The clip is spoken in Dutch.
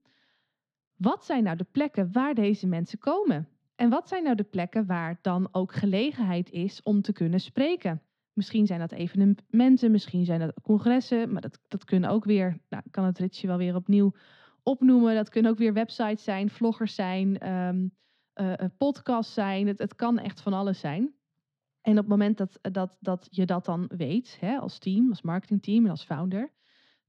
Wat zijn nou de plekken waar deze mensen komen? En wat zijn nou de plekken waar dan ook gelegenheid is om te kunnen spreken? Misschien zijn dat evenementen, misschien zijn dat congressen, maar dat, dat kunnen ook weer, nou kan het ritje wel weer opnieuw... Opnoemen, dat kunnen ook weer websites zijn, vloggers zijn, um, uh, podcasts zijn. Het, het kan echt van alles zijn. En op het moment dat dat dat je dat dan weet, hè, als team, als marketingteam en als founder,